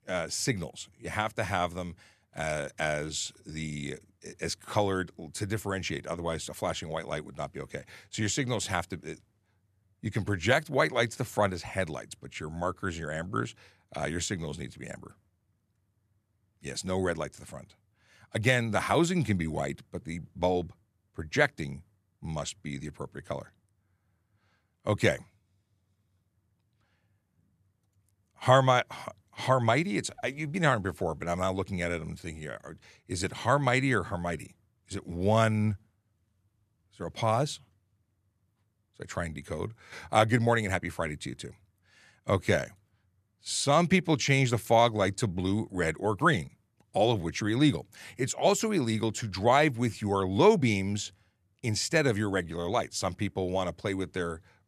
signals. You have to have them uh, as the as colored to differentiate, otherwise, a flashing white light would not be okay. So, your signals have to be you can project white lights to the front as headlights, but your markers, your ambers, uh, your signals need to be amber. Yes, no red light to the front. Again, the housing can be white, but the bulb projecting must be the appropriate color. Okay. Harmite. Harmighty, you've been on before, but I'm not looking at it. I'm thinking, is it Harmighty or Harmighty? Is it one? Is there a pause? So I try and decode. Uh, good morning and happy Friday to you too. Okay. Some people change the fog light to blue, red, or green, all of which are illegal. It's also illegal to drive with your low beams instead of your regular light. Some people want to play with their